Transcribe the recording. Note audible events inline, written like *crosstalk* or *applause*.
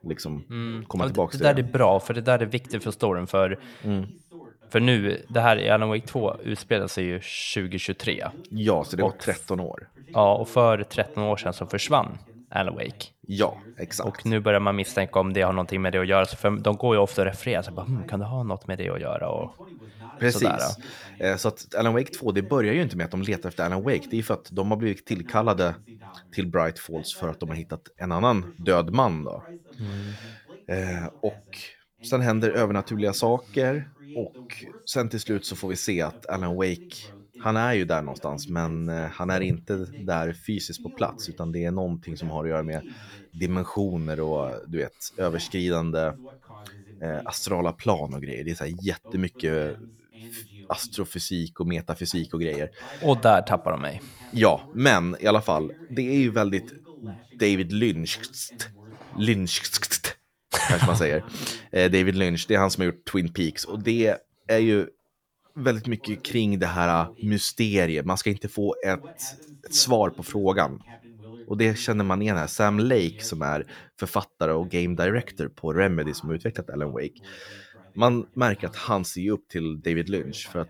liksom mm. komma ja, tillbaka det, det till där det. där är bra, för det där är viktigt för den. För, mm. för nu, det här i Alan Wake 2 utspelar sig ju 2023. Ja, så det och, var 13 år. Ja, och för 13 år sedan så försvann Alan Wake. Ja, exakt. Och nu börjar man misstänka om det har någonting med det att göra. Så för de går ju ofta och refererar, så bara, hmm, kan du ha något med det att göra? Och Precis. Sådär. Så att Alan Wake 2, det börjar ju inte med att de letar efter Alan Wake. Det är för att de har blivit tillkallade till Bright Falls för att de har hittat en annan död man. då. Mm. Eh, och Sen händer övernaturliga saker och sen till slut så får vi se att Alan Wake, han är ju där någonstans men han är inte där fysiskt på plats utan det är någonting som har att göra med dimensioner och du vet överskridande eh, astrala plan och grejer. Det är så här jättemycket astrofysik och metafysik och grejer. Och där tappar de mig. Ja, men i alla fall, det är ju väldigt David Lynch. Lynch, *laughs* kanske man säger. David Lynch, det är han som har gjort Twin Peaks. Och det är ju väldigt mycket kring det här mysteriet. Man ska inte få ett, ett svar på frågan. Och det känner man igen här. Sam Lake som är författare och game director på Remedy som har utvecklat Ellen Wake. Man märker att han ser upp till David Lynch för